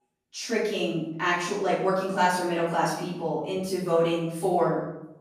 tricking actual like working class or middle class people into voting for